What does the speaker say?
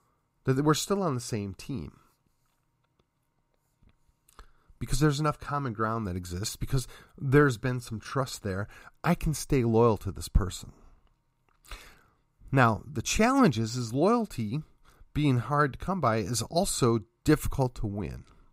that we're still on the same team. Because there's enough common ground that exists, because there's been some trust there, I can stay loyal to this person. Now, the challenge is, is loyalty being hard to come by is also difficult to win.